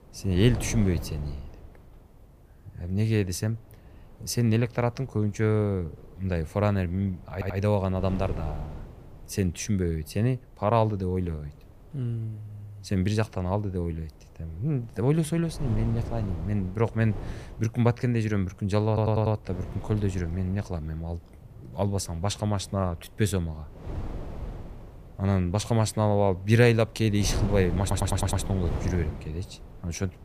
сен эл түшүнбөйт сени деп эмнеге десем сенин электоратың көбүнчө мындай фoraner айдабаган адамдар да сени түшүнбөйт сени пара алды деп ойлобйт сен бір жақтан алды деп ойлайды йт ойлосо ойласын эми мен эмне кылайынэи мен бірақ мен бір күн баткенде жүрөм бір күн жалал бір күн көлде жүрөм мен не кылам эми ал албасам башка машина түтпөсө мага анан башка машина алып алып бир айлап кээде иш кылбай машинаңды оңдотуп жүрө берем кээдечи анан ошентип